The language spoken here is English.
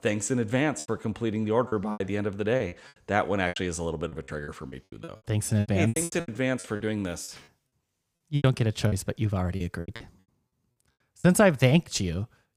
thanks in advance for completing the order by the end of the day. That one actually is a little bit of a trigger for me too, though. Thanks in advance. Hey, thanks in advance for doing this. You don't get a choice, but you've already agreed. Since I've thanked you,